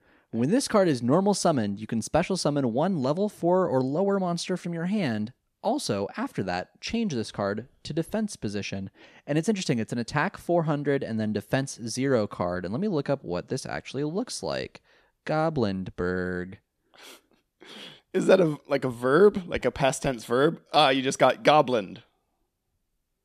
When this card is normal summoned, you can special summon one level four or lower monster from your hand. Also, after that, change this card to defense position. And it's interesting; it's an attack four hundred and then defense zero card. And let me look up what this actually looks like. Goblinberg. is that a like a verb, like a past tense verb? Ah, uh, you just got goblin.